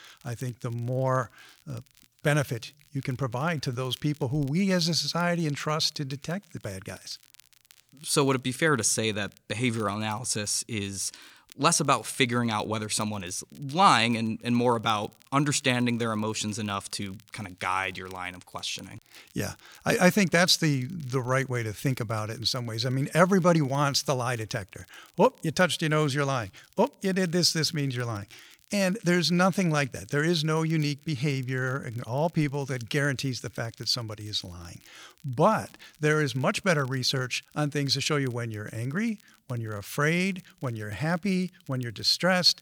I think the more uh, benefit you can provide to those people who we as a society entrust to detect the bad guys. So would it be fair to say that behavioral analysis is less about figuring out whether someone is lying and, and more about understanding their emotions enough to kind of guide your line of questioning yeah I, I think that's the the right way to think about it in some ways i mean everybody wants the lie detector oh you touched your nose you're lying oh you did this this means you're lying and there's nothing like that. There is no unique behavior in all people that guarantees the fact that somebody is lying. But there is much better research on things to show you when you're angry, when you're afraid, when you're happy, when you're distressed,